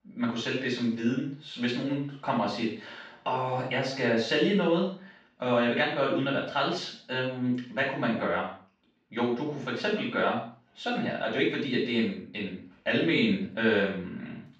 man kunne sælge det som viden. Så hvis nogen kommer og siger, Åh, jeg skal sælge noget, og jeg vil gerne gøre det uden at være træls, øhm, hvad kunne man gøre? Jo, du kunne for eksempel gøre sådan her. Og det er jo ikke fordi, at det er en, en almen, øhm,